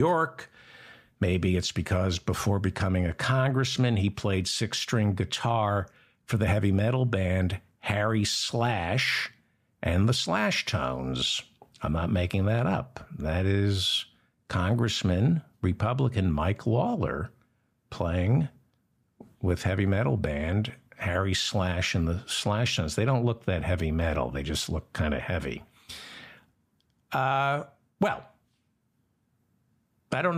Maybe it's because before becoming a congressman, he played six string guitar for the heavy metal band Harry Slash and the Slash Tones. I'm not making that up. That is. Congressman, Republican Mike Lawler playing with heavy metal band Harry Slash and the Slash. Sons. they don't look that heavy metal. They just look kind of heavy. Uh, well, I don't